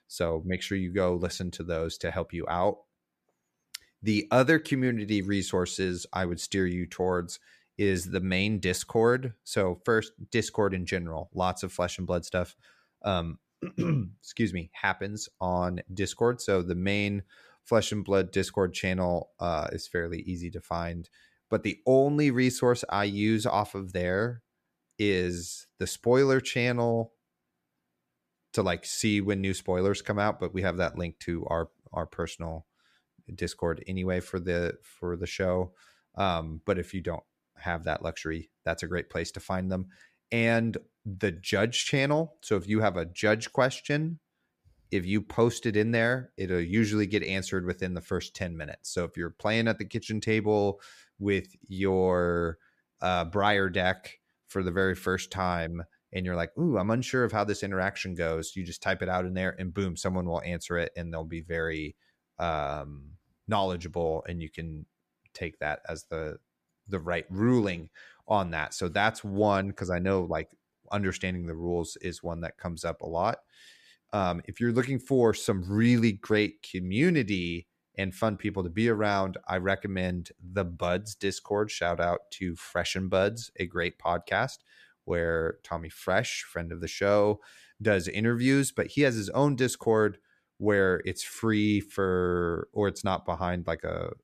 So make sure you go listen to those to help you out. The other community resources I would steer you towards is the main Discord. So first, Discord in general, lots of flesh and blood stuff, um, excuse me, happens on Discord. So the main Flesh and Blood Discord channel uh, is fairly easy to find. But the only resource I use off of there is the spoiler channel. To like see when new spoilers come out, but we have that link to our our personal Discord anyway for the for the show. Um, but if you don't have that luxury, that's a great place to find them. And the Judge Channel. So if you have a Judge question, if you post it in there, it'll usually get answered within the first ten minutes. So if you're playing at the kitchen table with your uh, Briar deck for the very first time. And you're like, ooh, I'm unsure of how this interaction goes. You just type it out in there, and boom, someone will answer it, and they'll be very um, knowledgeable, and you can take that as the the right ruling on that. So that's one. Because I know, like, understanding the rules is one that comes up a lot. Um, if you're looking for some really great community and fun people to be around, I recommend the Buds Discord. Shout out to Fresh and Buds, a great podcast. Where Tommy Fresh, friend of the show, does interviews, but he has his own Discord where it's free for, or it's not behind like a,